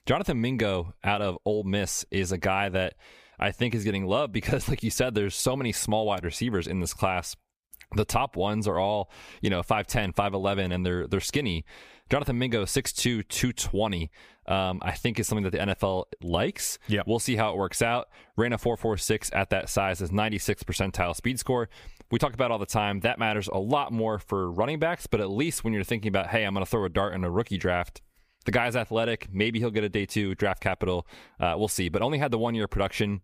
Jonathan Mingo out of Ole Miss is a guy that I think is getting love because, like you said, there's so many small wide receivers in this class. The top ones are all, you know, five ten, five eleven, and they're they're skinny. Jonathan Mingo, six two, two twenty. Um, I think is something that the NFL likes. Yeah. We'll see how it works out. Reina four four six at that size is ninety six percentile speed score. We talk about it all the time that matters a lot more for running backs, but at least when you're thinking about, hey, I'm going to throw a dart in a rookie draft, the guy's athletic, maybe he'll get a day two draft capital. Uh We'll see. But only had the one year production,